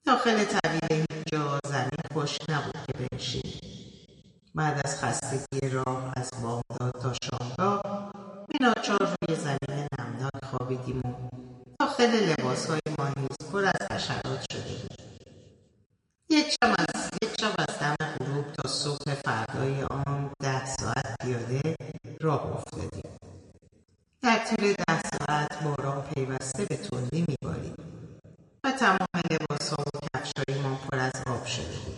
داخل طویله هیچ جا زمین خشک نبود که بنشینیم. بعد از خستگی راه از بامداد تا شامگاه به ناچار روی زمین نمناک خوابیدیم و داخل لباس نیز پر از حشرات شده بود. یک شب از, یک شب از دم غروب تا صبح فردای آن ده ساعت پیاده راه افتادیم. در طول ده ساعت باران پیوسته به تندی میبارید و تمام لباسها و کفش پر از آب شده